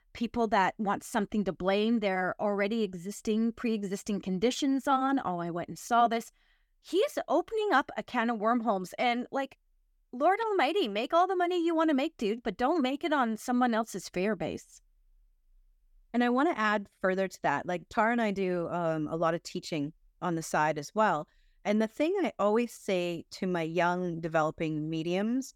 people that want something to blame their already existing, pre-existing conditions on. Oh, I went and saw this he's opening up a can of wormholes and like lord almighty make all the money you want to make dude but don't make it on someone else's fair base and i want to add further to that like tar and i do um, a lot of teaching on the side as well and the thing i always say to my young developing mediums